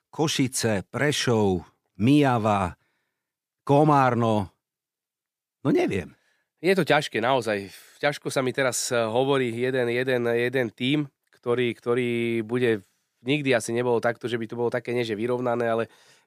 Košice, Prešov, Mijava, Komárno, no neviem. Je to ťažké, naozaj. Ťažko sa mi teraz hovorí jeden, jeden, jeden tím, ktorý, ktorý bude... Nikdy asi nebolo takto, že by to bolo také neže vyrovnané, ale